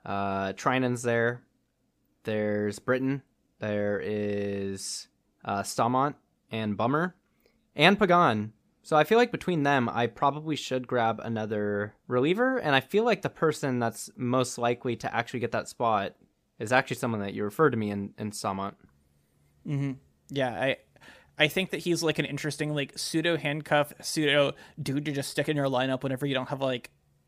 uh, Trinan's there, there's Britain, there is uh, Stamont and Bummer and Pagan. So, I feel like between them, I probably should grab another reliever. And I feel like the person that's most likely to actually get that spot is actually someone that you referred to me in in hmm Yeah, I. I think that he's like an interesting, like pseudo handcuff pseudo dude to just stick in your lineup whenever you don't have like